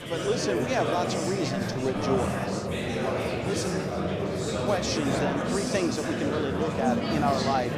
but listen we have lots of reason to rejoice listen three questions then three things that we can really look at in our life